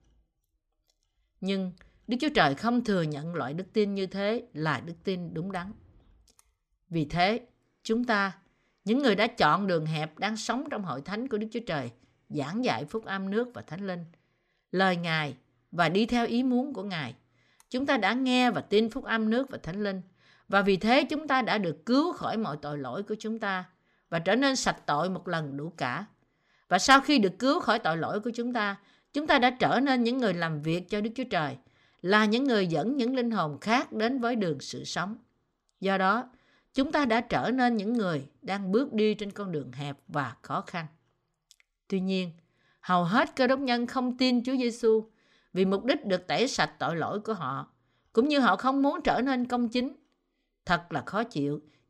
Nhưng Đức Chúa Trời không thừa nhận loại đức tin như thế là đức tin đúng đắn. Vì thế, chúng ta, những người đã chọn đường hẹp đang sống trong hội thánh của Đức Chúa Trời, giảng dạy phúc âm nước và thánh linh, lời Ngài và đi theo ý muốn của Ngài, chúng ta đã nghe và tin phúc âm nước và thánh linh, và vì thế chúng ta đã được cứu khỏi mọi tội lỗi của chúng ta và trở nên sạch tội một lần đủ cả. Và sau khi được cứu khỏi tội lỗi của chúng ta, chúng ta đã trở nên những người làm việc cho Đức Chúa Trời, là những người dẫn những linh hồn khác đến với đường sự sống. Do đó, chúng ta đã trở nên những người đang bước đi trên con đường hẹp và khó khăn. Tuy nhiên, hầu hết cơ đốc nhân không tin Chúa Giêsu vì mục đích được tẩy sạch tội lỗi của họ, cũng như họ không muốn trở nên công chính. Thật là khó chịu